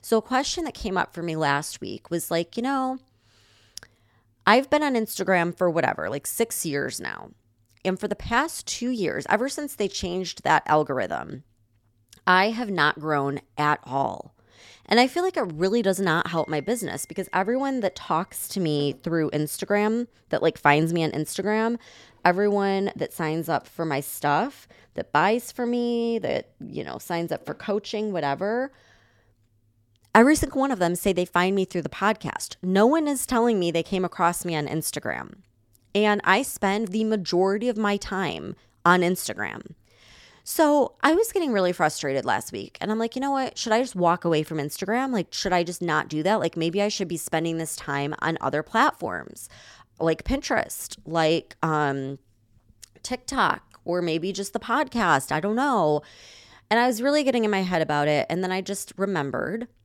so a question that came up for me last week was like you know i've been on instagram for whatever like six years now and for the past two years ever since they changed that algorithm i have not grown at all and i feel like it really does not help my business because everyone that talks to me through instagram that like finds me on instagram everyone that signs up for my stuff that buys for me that you know signs up for coaching whatever every single one of them say they find me through the podcast no one is telling me they came across me on instagram and i spend the majority of my time on instagram so, I was getting really frustrated last week, and I'm like, you know what? Should I just walk away from Instagram? Like, should I just not do that? Like, maybe I should be spending this time on other platforms like Pinterest, like um, TikTok, or maybe just the podcast. I don't know. And I was really getting in my head about it, and then I just remembered